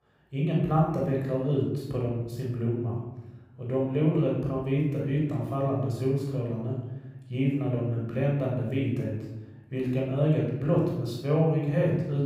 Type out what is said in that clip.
ingen planta vecklar ut på dem sin blomma och de lodrätt på de vita ytan fallande solstrålarna givna dem en bländande vithet vilken ögat blott med svårighet